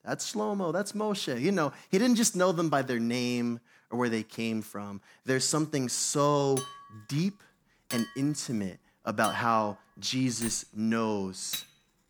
that's Shlomo, that's Moshe. You know, he didn't just know them by their name or where they came from. There's something so deep and intimate about how Jesus knows